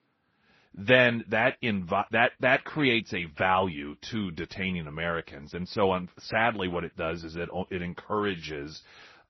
Then that invi- that that creates a value to detaining Americans, and so um, sadly, what it does is it it encourages,